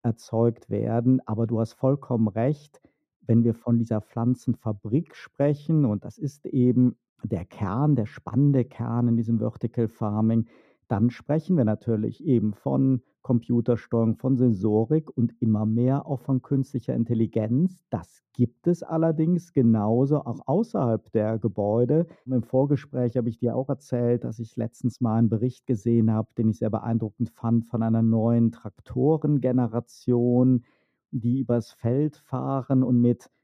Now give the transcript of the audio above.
erzeugt werden. Aber du hast vollkommen recht, wenn wir von dieser Pflanzenfabrik sprechen und das ist eben. Der Kern, der spannende Kern in diesem Vertical Farming, dann sprechen wir natürlich eben von Computersteuerung, von Sensorik und immer mehr auch von künstlicher Intelligenz. Das gibt es allerdings genauso auch außerhalb der Gebäude. Und Im Vorgespräch habe ich dir auch erzählt, dass ich letztens mal einen Bericht gesehen habe, den ich sehr beeindruckend fand von einer neuen Traktorengeneration die übers Feld fahren und mit